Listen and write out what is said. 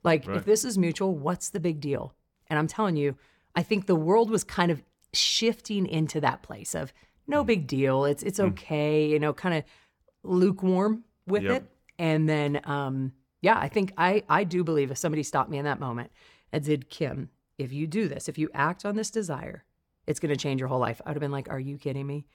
like, right. if this is mutual, what's the big deal? And I'm telling you, I think the world was kind of shifting into that place of no mm. big deal. It's, it's mm. okay, you know, kind of lukewarm with yep. it. And then, um, yeah, I think I, I do believe if somebody stopped me in that moment and said, Kim, if you do this, if you act on this desire, it's going to change your whole life. I would have been like, Are you kidding me?